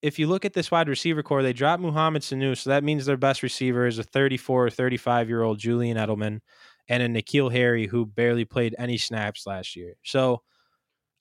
if you look at this wide receiver core, they dropped Muhammad Sanu, so that means their best receiver is a 34, or 35 year old Julian Edelman, and a Nikhil Harry who barely played any snaps last year. So